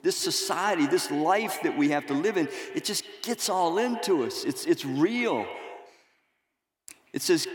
this society, this life that we have to live in, it just gets all into us, it's, it's real. It says,